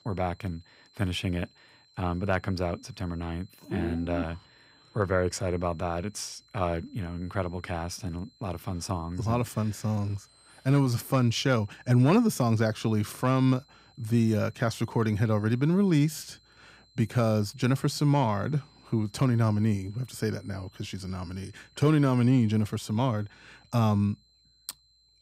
we're back and finishing it. Um, but that comes out September 9th, and mm-hmm. uh, we're very excited about that. It's uh, you an know, incredible cast and a lot of fun songs. A lot and, of fun songs. And it was a fun show. And one of the songs, actually, from the uh, cast recording had already been released because Jennifer Simard, who Tony nominee, we have to say that now because she's a nominee, Tony nominee Jennifer Simard, um,